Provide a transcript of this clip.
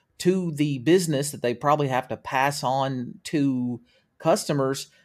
to the business that they probably have to pass on to customers,